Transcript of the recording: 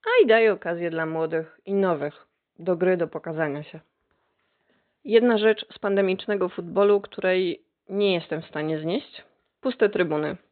a i daje okazję dla młodych i nowych do gry, do pokazania się. Jedna rzecz z pandemicznego futbolu, której nie jestem w stanie znieść. Puste trybuny.